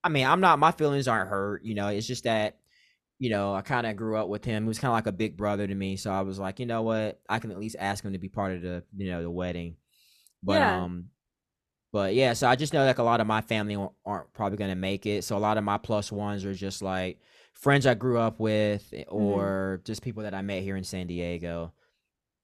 I mean, I'm not. My feelings aren't hurt. You know, it's just that you know i kind of grew up with him he was kind of like a big brother to me so i was like you know what i can at least ask him to be part of the you know the wedding but yeah. um but yeah so i just know like a lot of my family aren't probably gonna make it so a lot of my plus ones are just like friends i grew up with or mm-hmm. just people that i met here in san diego